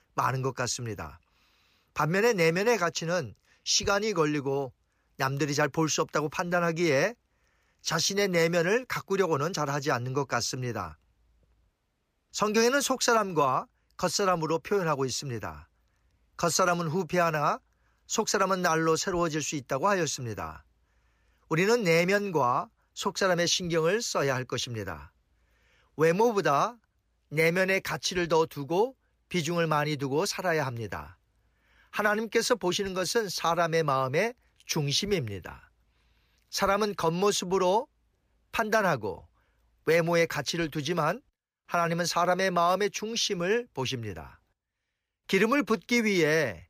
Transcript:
많은 것 같습니다. 반면에 내면의 가치는 시간이 걸리고 남들이 잘볼수 없다고 판단하기에 자신의 내면을 가꾸려고는 잘 하지 않는 것 같습니다. 성경에는 속 사람과 겉 사람으로 표현하고 있습니다. 겉 사람은 후패하나 속 사람은 날로 새로워질 수 있다고 하였습니다. 우리는 내면과 속 사람의 신경을 써야 할 것입니다. 외모보다 내면의 가치를 더 두고 비중을 많이 두고 살아야 합니다. 하나님께서 보시는 것은 사람의 마음에 중심입니다. 사람은 겉모습으로 판단하고 외모의 가치를 두지만 하나님은 사람의 마음의 중심을 보십니다. 기름을 붓기 위해